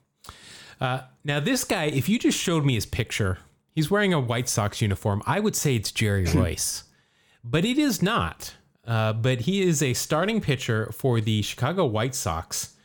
now, this guy, if you just showed me his picture, he's wearing a White Sox uniform. I would say it's Jerry Royce, but it is not. Uh, but he is a starting pitcher for the Chicago White Sox,